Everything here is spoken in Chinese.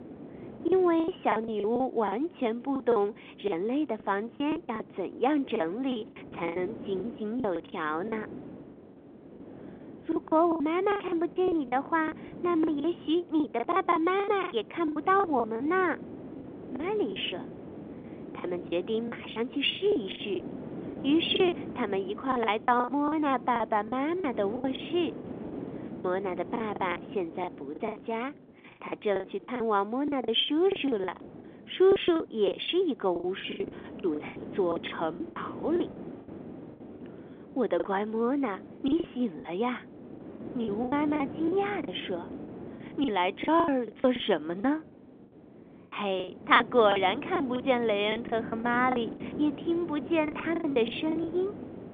因为小女巫完全不懂人类的房间要怎样整理才能井井有条呢？如果我妈妈看不见你的话，那么也许你的爸爸妈妈也看不到我们呢。”玛丽说。他们决定马上去试一试。于是他们一块来到莫娜爸爸妈妈的卧室。莫娜的爸爸现在不在家。他正去探望莫娜的叔叔了，叔叔也是一个巫师，住在一座城堡里。我的乖莫娜，你醒了呀？女巫妈妈惊讶地说：“你来这儿做什么呢？”嘿，他果然看不见雷恩特和玛丽，也听不见他们的声音